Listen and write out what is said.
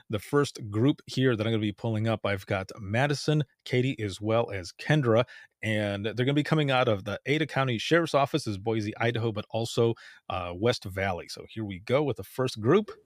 the first group here that I'm gonna be pulling up, I've got Madison, Katie, as well as Kendra, and they're gonna be coming out of the Ada County Sheriff's Office is Boise, Idaho, but also uh, West Valley. So here we go with the first group.